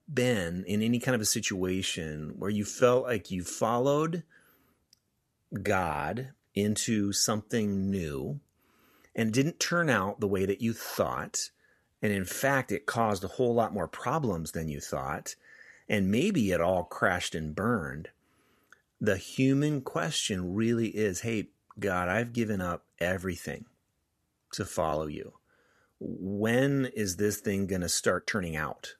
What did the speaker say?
been in any kind of a situation where you felt like you followed God into something new and didn't turn out the way that you thought, and in fact, it caused a whole lot more problems than you thought, and maybe it all crashed and burned, the human question really is hey, God, I've given up everything to follow you. When is this thing going to start turning out?